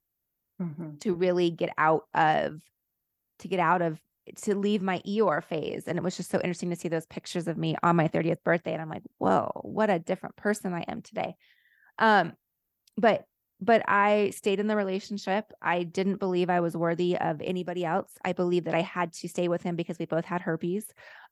to really get out of to get out of to leave my eor phase. And it was just so interesting to see those pictures of me on my thirtieth birthday. And I'm like, whoa, what a different person I am today. Um but but I stayed in the relationship. I didn't believe I was worthy of anybody else. I believed that I had to stay with him because we both had herpes.